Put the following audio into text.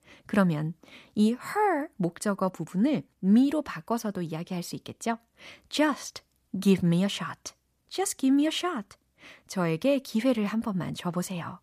그러면 이 her 목적어 부분을 me로 바꿔서도 이야기할 수 있겠죠? Just give me a shot. Just give me a shot. 저에게 기회를 한번만 줘보세요.